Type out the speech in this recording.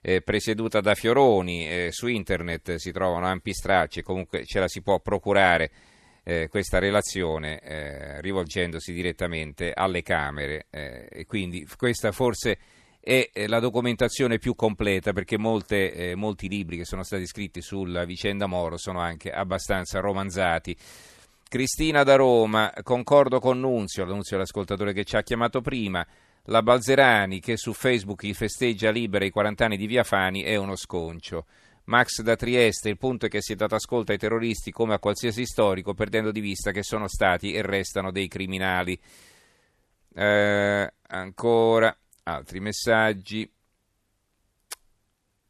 eh, presieduta da Fioroni, eh, su internet si trovano ampi tracci, comunque ce la si può procurare eh, questa relazione eh, rivolgendosi direttamente alle Camere eh, e quindi questa forse è la documentazione più completa perché molte, eh, molti libri che sono stati scritti sulla vicenda Moro sono anche abbastanza romanzati. Cristina da Roma, concordo con Nunzio, l'Unzio è l'ascoltatore che ci ha chiamato prima. La Balzerani, che su Facebook festeggia libera i quarant'anni di Via Fani, è uno sconcio. Max da Trieste, il punto è che si è dato ascolta ai terroristi, come a qualsiasi storico, perdendo di vista che sono stati e restano dei criminali. Eh, ancora altri messaggi.